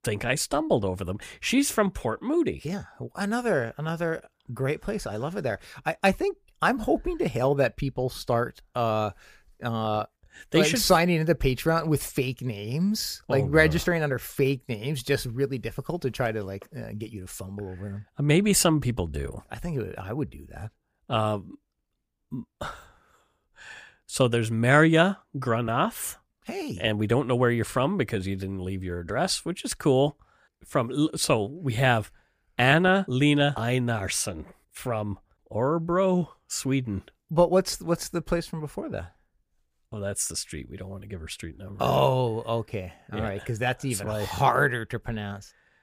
think I stumbled over them. She's from Port Moody. Yeah. Another, another great place. I love it there. I, I think I'm hoping to hell that people start uh, uh, they like should... signing into Patreon with fake names, like oh, registering no. under fake names, just really difficult to try to like get you to fumble over them. Maybe some people do. I think it would, I would do that. Um. So there's Maria Granath. Hey, and we don't know where you're from because you didn't leave your address, which is cool. From so we have Anna Lina Einarsson from Orbro, Sweden. But what's what's the place from before that? Well, that's the street. We don't want to give her street number. Oh, really. okay, all yeah. right, because that's even that's really harder cool. to pronounce.